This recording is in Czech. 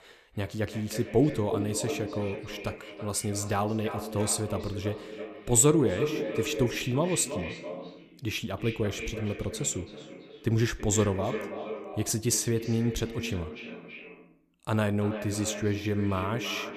nějaký jakýsi pouto a nejseš jako už tak vlastně vzdálený od toho světa, protože pozoruješ ty vš tou všímavostí, když ji aplikuješ při tomhle procesu, ty můžeš pozorovat, jak se ti svět mění před očima. A najednou ty zjišťuješ, že máš,